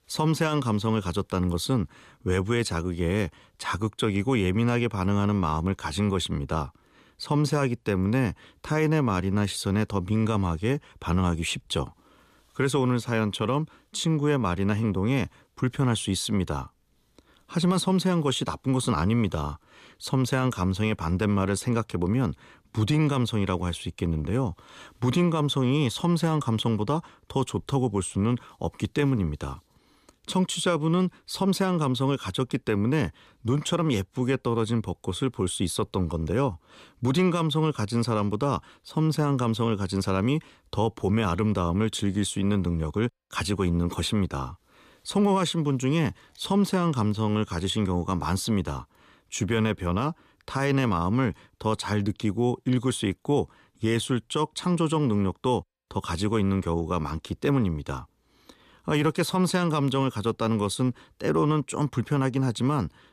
섬세한 감성을 가졌다는 것은 외부의 자극에 자극적이고 예민하게 반응하는 마음을 가진 것입니다. 섬세하기 때문에 타인의 말이나 시선에 더 민감하게 반응하기 쉽죠. 그래서 오늘 사연처럼 친구의 말이나 행동에 불편할 수 있습니다. 하지만 섬세한 것이 나쁜 것은 아닙니다. 섬세한 감성의 반대말을 생각해 보면 무딘 감성이라고 할수 있겠는데요. 무딘 감성이 섬세한 감성보다 더 좋다고 볼 수는 없기 때문입니다. 청취자분은 섬세한 감성을 가졌기 때문에 눈처럼 예쁘게 떨어진 벚꽃을 볼수 있었던 건데요. 무딘 감성을 가진 사람보다 섬세한 감성을 가진 사람이 더 봄의 아름다움을 즐길 수 있는 능력을 가지고 있는 것입니다. 성공하신 분 중에 섬세한 감성을 가지신 경우가 많습니다. 주변의 변화, 타인의 마음을 더잘 느끼고 읽을 수 있고 예술적 창조적 능력도 더 가지고 있는 경우가 많기 때문입니다. 이렇게 섬세한 감정을 가졌다는 것은 때로는 좀 불편하긴 하지만